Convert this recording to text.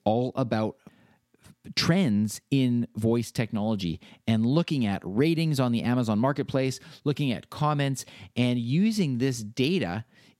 all about. Trends in voice technology and looking at ratings on the Amazon marketplace, looking at comments, and using this data